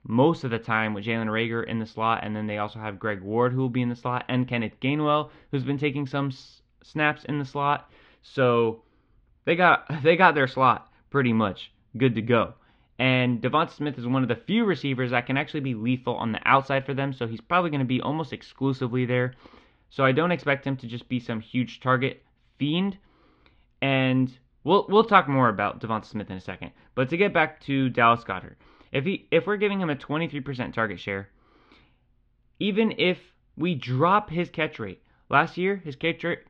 most of the time with Jalen Rager in the slot. And then they also have Greg Ward who will be in the slot and Kenneth Gainwell who's been taking some s- snaps in the slot. So. They got, they got their slot pretty much good to go. And Devonta Smith is one of the few receivers that can actually be lethal on the outside for them, so he's probably going to be almost exclusively there. So I don't expect him to just be some huge target fiend. And we'll we'll talk more about Devonta Smith in a second. But to get back to Dallas Goddard, if he if we're giving him a 23% target share, even if we drop his catch rate. Last year, his catch